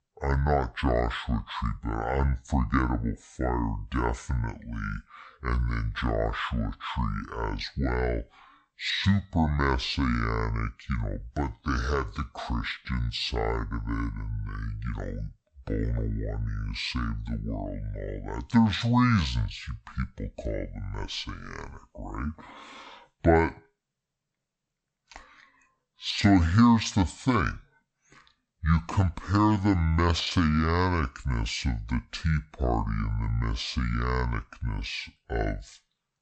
Uh, not Joshua Tree, but Unforgettable Fire, definitely, and then Joshua Tree as well. Super messianic, you know. But they had the Christian side of it, and they you know, Bono wanting to save the world and all that. There's reasons you people call them messianic, right? But so here's the thing. You compare the messianicness of the Tea Party and the messianicness of